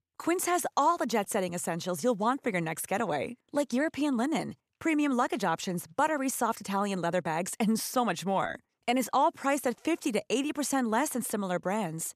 Quince has all the jet setting essentials you'll want for your next getaway, like European linen, premium luggage options, buttery soft Italian leather bags, and so much more. And it's all priced at 50 to 80% less than similar brands.